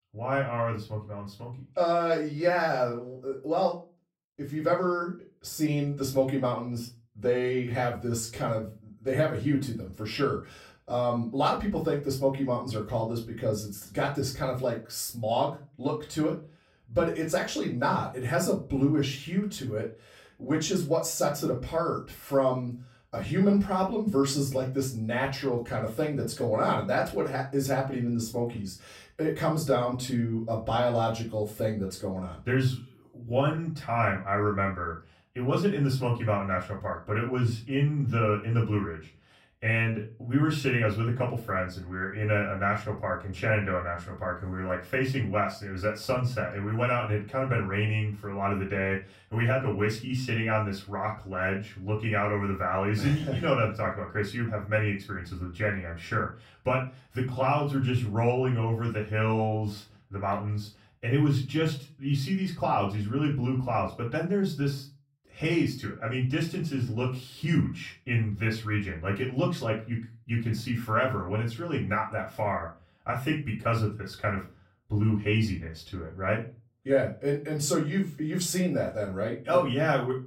why are the smoky mountains smoky uh yeah well if you've ever seen the smoky mountains they have this kind of they have a hue to them for sure um, a lot of people think the smoky mountains are called this because it's got this kind of like smog look to it but it's actually not it has a bluish hue to it which is what sets it apart from a human problem versus like this natural kind of thing that's going on and that's what ha- is happening in the smokies it comes down to a biological thing that's going on there's one time i remember it wasn't in the smoky mountain national park but it was in the in the blue ridge and we were sitting, I was with a couple friends, and we were in a, a national park in Shenandoah National Park, and we were like facing west, and it was at sunset. And we went out, and it had kind of been raining for a lot of the day. And we had the whiskey sitting on this rock ledge looking out over the valleys. And you know what I'm talking about, Chris. You have many experiences with Jenny, I'm sure. But the clouds were just rolling over the hills, the mountains. And it was just you see these clouds, these really blue clouds. But then there's this haze to it i mean distances look huge in this region like it looks like you you can see forever when it's really not that far i think because of this kind of blue haziness to it right yeah and and so you've you've seen that then right oh yeah